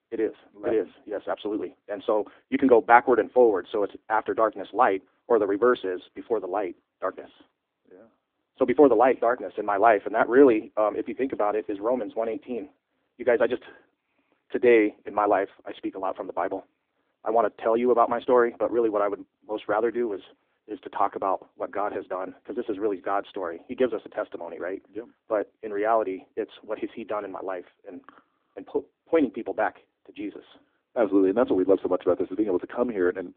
it is Latin. it is yes absolutely and so you can go backward and forward so it's after darkness light or the reverse is before the light darkness yeah so before the light darkness in my life and that really um, if you think about it is Romans 118 you guys I just today in my life I speak a lot from the Bible I want to tell you about my story but really what I would most rather do was is to talk about what god has done cuz this is really god's story he gives us a testimony right yep. but in reality it's what has he done in my life and and po- pointing people back to jesus absolutely and that's what we'd love so much about this is being able to come here and, and